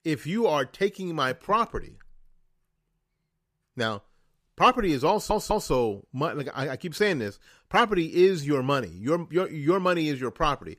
If you are taking my property, now, Property is also like I keep saying this property is your money your your your money is your property.